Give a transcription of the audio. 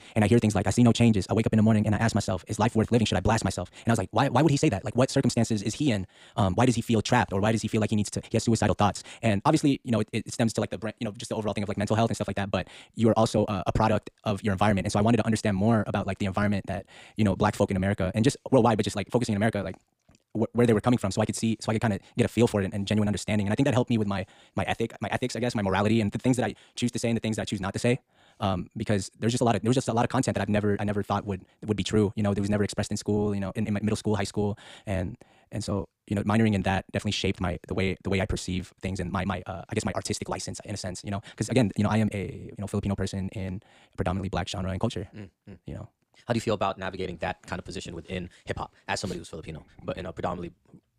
and I hear things like, "I see no changes." I wake up in the morning and I ask myself, "Is life worth living? Should I blast myself?" And I was like, "Why? Why would he say that? Like, what circumstances is he in? Um, why does he feel trapped, or why does he feel like he needs to? He has suicidal thoughts." And obviously, you know, it it, it stems to like the brand, you know, just the overall thing of like mental health and stuff like that. But you are also uh, a product of your environment and so i wanted to understand more about like the environment that you know black folk in america and just worldwide but just like focusing in america like wh- where they were coming from so i could see so i could kind of get a feel for it and, and genuine understanding and i think that helped me with my my ethic my ethics i guess my morality and the things that i choose to say and the things that i choose not to say um because there's just a lot of there was just a lot of content that I've never I never thought would would be true. You know, it was never expressed in school, you know, in, in my middle school, high school. And and so, you know, minoring in that definitely shaped my the way the way I perceive things and my my uh, I guess my artistic license in a sense, you know. Cause again, you know, I am a, you know, Filipino person in predominantly black genre and culture. Mm. Mm. You know, how do you feel about navigating that kind of position within hip hop as somebody who's Filipino, but in a predominantly,